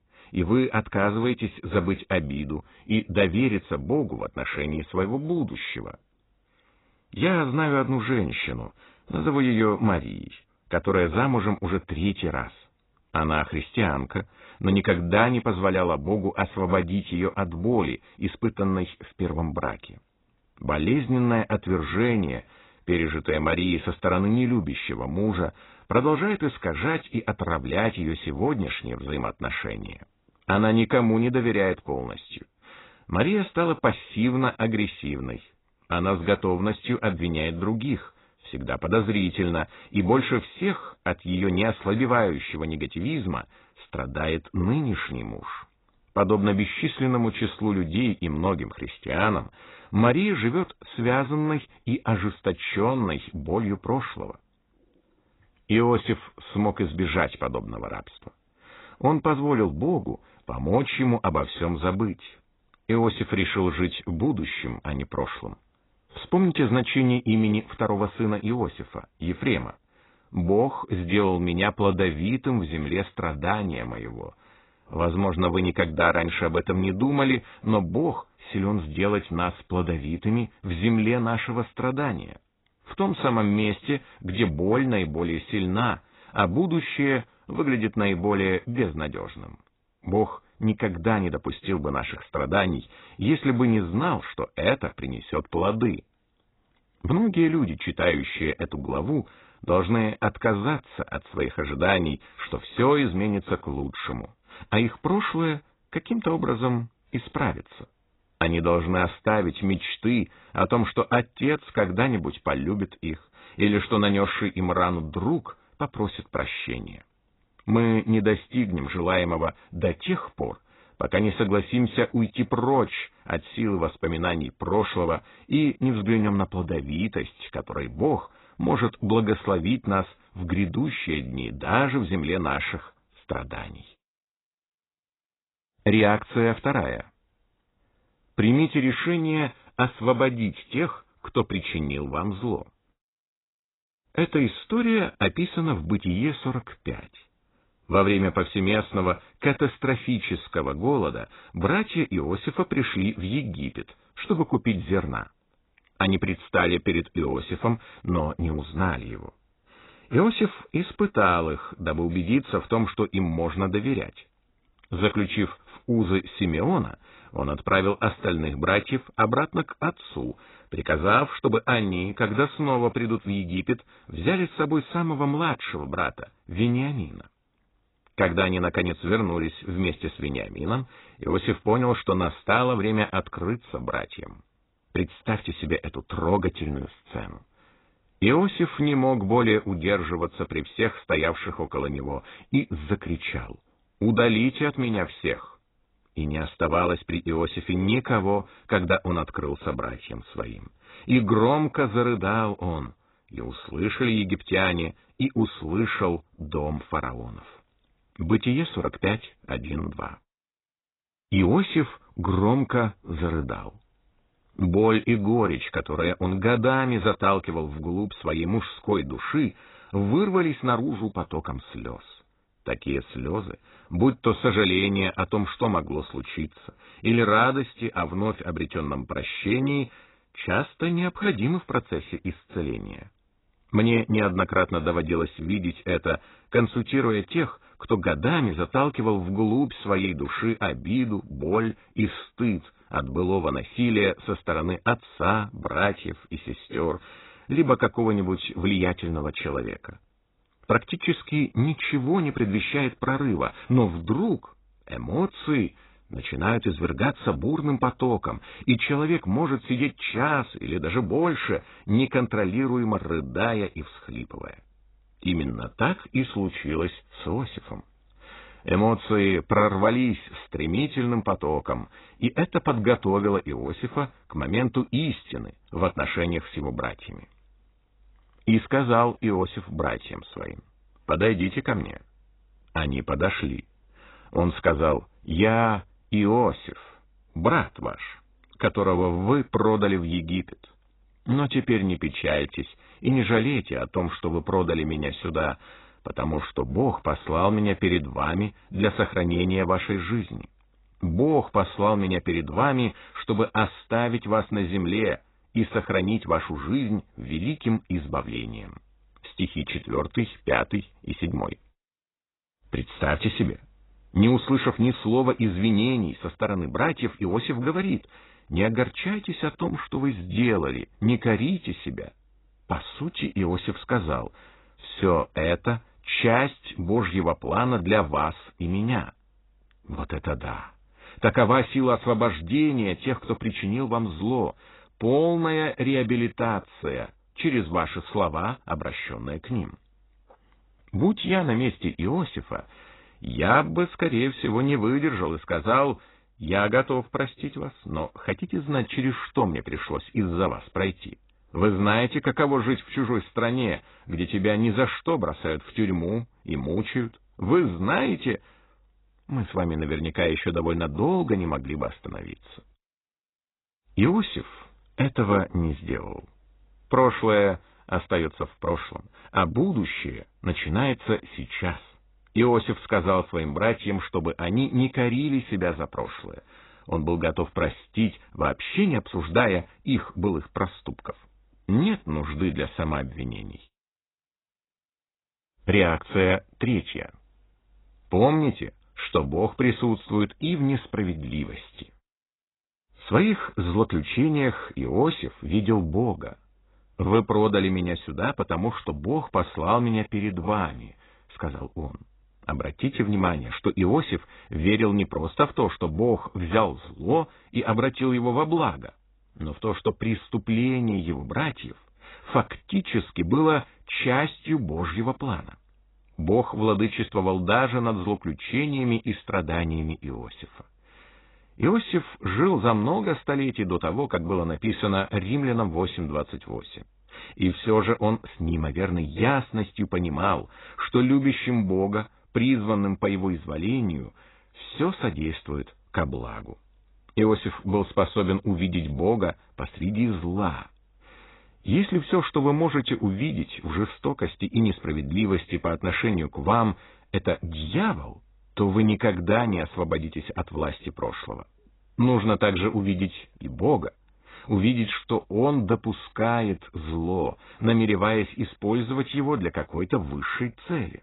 и вы отказываетесь забыть обиду и довериться Богу в отношении своего будущего. Я знаю одну женщину, назову ее Марией, которая замужем уже третий раз. Она христианка, но никогда не позволяла Богу освободить ее от боли, испытанной в первом браке. Болезненное отвержение пережитая Марией со стороны нелюбящего мужа, продолжает искажать и отравлять ее сегодняшние взаимоотношения. Она никому не доверяет полностью. Мария стала пассивно-агрессивной. Она с готовностью обвиняет других, всегда подозрительно, и больше всех от ее неослабевающего негативизма страдает нынешний муж». Подобно бесчисленному числу людей и многим христианам Мария живет связанной и ожесточенной болью прошлого. Иосиф смог избежать подобного рабства. Он позволил Богу помочь ему обо всем забыть. Иосиф решил жить будущим, а не прошлым. Вспомните значение имени второго сына Иосифа Ефрема. Бог сделал меня плодовитым в земле страдания моего. Возможно, вы никогда раньше об этом не думали, но Бог силен сделать нас плодовитыми в земле нашего страдания. В том самом месте, где боль наиболее сильна, а будущее выглядит наиболее безнадежным. Бог никогда не допустил бы наших страданий, если бы не знал, что это принесет плоды. Многие люди, читающие эту главу, Должны отказаться от своих ожиданий, что все изменится к лучшему, а их прошлое каким-то образом исправится. Они должны оставить мечты о том, что отец когда-нибудь полюбит их, или что нанесший им рану друг попросит прощения. Мы не достигнем желаемого до тех пор, Пока не согласимся уйти прочь от сил воспоминаний прошлого и не взглянем на плодовитость, которой Бог может благословить нас в грядущие дни, даже в земле наших страданий. Реакция 2. Примите решение освободить тех, кто причинил вам зло. Эта история описана в Бытие 45. Во время повсеместного катастрофического голода братья Иосифа пришли в Египет, чтобы купить зерна. Они предстали перед Иосифом, но не узнали его. Иосиф испытал их, дабы убедиться в том, что им можно доверять. Заключив в узы Симеона, он отправил остальных братьев обратно к отцу, приказав, чтобы они, когда снова придут в Египет, взяли с собой самого младшего брата, Вениамина. Когда они, наконец, вернулись вместе с Вениамином, Иосиф понял, что настало время открыться братьям. Представьте себе эту трогательную сцену. Иосиф не мог более удерживаться при всех стоявших около него и закричал «Удалите от меня всех!» И не оставалось при Иосифе никого, когда он открылся братьям своим. И громко зарыдал он, и услышали египтяне, и услышал дом фараонов. Бытие 45.1.2. Иосиф громко зарыдал. Боль и горечь, которые он годами заталкивал вглубь своей мужской души, вырвались наружу потоком слез. Такие слезы, будь то сожаление о том, что могло случиться, или радости о вновь обретенном прощении, часто необходимы в процессе исцеления. Мне неоднократно доводилось видеть это, консультируя тех, кто годами заталкивал вглубь своей души обиду, боль и стыд от былого насилия со стороны отца, братьев и сестер, либо какого-нибудь влиятельного человека. Практически ничего не предвещает прорыва, но вдруг эмоции Начинают извергаться бурным потоком, и человек может сидеть час или даже больше, неконтролируемо рыдая и всхлипывая. Именно так и случилось с Иосифом. Эмоции прорвались стремительным потоком, и это подготовило Иосифа к моменту истины в отношениях с его братьями. И сказал Иосиф братьям своим, «Подойдите ко мне». Они подошли. Он сказал, «Я...» Иосиф, брат ваш, которого вы продали в Египет. Но теперь не печальтесь и не жалейте о том, что вы продали меня сюда, потому что Бог послал меня перед вами для сохранения вашей жизни. Бог послал меня перед вами, чтобы оставить вас на земле и сохранить вашу жизнь великим избавлением». Стихи 4, 5 и 7. Представьте себе, не услышав ни слова извинений со стороны братьев, Иосиф говорит, «Не огорчайтесь о том, что вы сделали, не корите себя». По сути, Иосиф сказал, «Все это — часть Божьего плана для вас и меня». Вот это да! Такова сила освобождения тех, кто причинил вам зло, полная реабилитация через ваши слова, обращенные к ним. «Будь я на месте Иосифа», я бы, скорее всего, не выдержал и сказал, я готов простить вас, но хотите знать, через что мне пришлось из-за вас пройти? Вы знаете, каково жить в чужой стране, где тебя ни за что бросают в тюрьму и мучают? Вы знаете? Мы с вами наверняка еще довольно долго не могли бы остановиться. Иосиф этого не сделал. Прошлое остается в прошлом, а будущее начинается сейчас. Иосиф сказал своим братьям, чтобы они не корили себя за прошлое. Он был готов простить, вообще не обсуждая их былых проступков. Нет нужды для самообвинений. Реакция третья. Помните, что Бог присутствует и в несправедливости. В своих злоключениях Иосиф видел Бога. «Вы продали меня сюда, потому что Бог послал меня перед вами», — сказал он. Обратите внимание, что Иосиф верил не просто в то, что Бог взял зло и обратил его во благо, но в то, что преступление его братьев фактически было частью Божьего плана. Бог владычествовал даже над злоключениями и страданиями Иосифа. Иосиф жил за много столетий до того, как было написано Римлянам 8.28. И все же он с неимоверной ясностью понимал, что любящим Бога, призванным по его изволению, все содействует ко благу. Иосиф был способен увидеть Бога посреди зла. Если все, что вы можете увидеть в жестокости и несправедливости по отношению к вам, это дьявол, то вы никогда не освободитесь от власти прошлого. Нужно также увидеть и Бога, увидеть, что Он допускает зло, намереваясь использовать его для какой-то высшей цели.